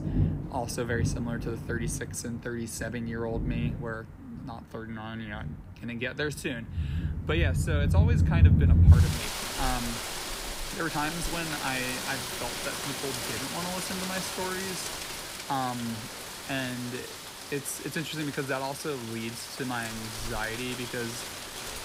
also, very similar to the 36 and 37 year old me, where not 39, you're not know, gonna get there soon. But yeah, so it's always kind of been a part of me. Um, there were times when I've I felt that people didn't wanna listen to my stories. Um, and it's, it's interesting because that also leads to my anxiety because